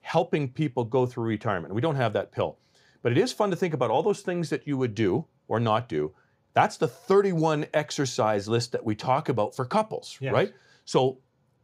helping people go through retirement. We don't have that pill, but it is fun to think about all those things that you would do or not do. That's the 31 exercise list that we talk about for couples, yes. right? So,